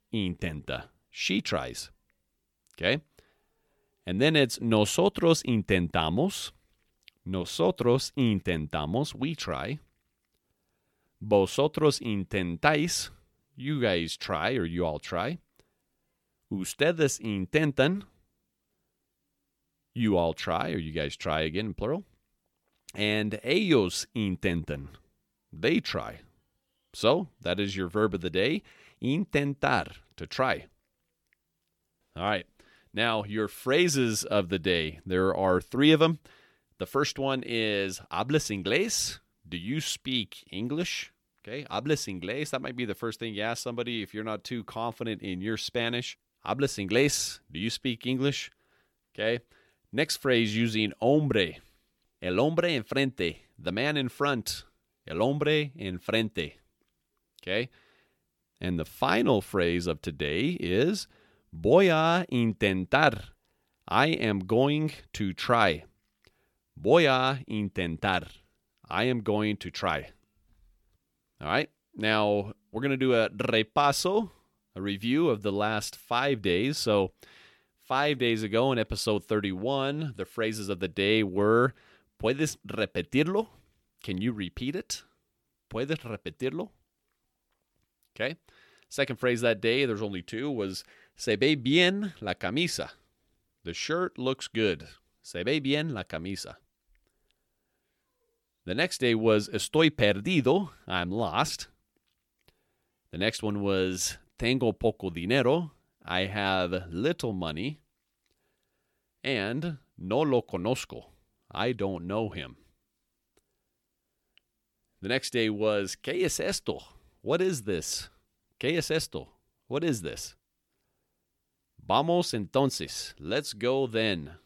intenta, she tries. Okay? And then it's Nosotros intentamos. Nosotros intentamos, we try. Vosotros intentáis, you guys try or you all try. Ustedes intentan. You all try, or you guys try again in plural. And ellos intenten, they try. So that is your verb of the day, intentar, to try. All right. Now, your phrases of the day, there are three of them. The first one is, Hablas ingles? Do you speak English? Okay. Hablas ingles? That might be the first thing you ask somebody if you're not too confident in your Spanish. Hablas ingles? Do you speak English? Okay. Next phrase using hombre. El hombre en frente. The man in front. El hombre en frente. Okay? And the final phrase of today is voy a intentar. I am going to try. Voy a intentar. I am going to try. All right? Now we're going to do a repaso, a review of the last 5 days, so Five days ago in episode 31, the phrases of the day were, Puedes repetirlo? Can you repeat it? Puedes repetirlo? Okay. Second phrase that day, there's only two, was, Se ve bien la camisa. The shirt looks good. Se ve bien la camisa. The next day was, Estoy perdido. I'm lost. The next one was, Tengo poco dinero. I have little money and no lo conozco. I don't know him. The next day was, ¿Qué es esto? What is this? ¿Qué es esto? What is this? Vamos entonces. Let's go then.